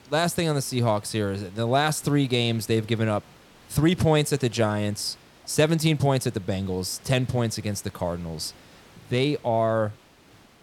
last thing on the Seahawks here is the last three games they've given up three points at the Giants, 17 points at the Bengals, 10 points against the Cardinals. They are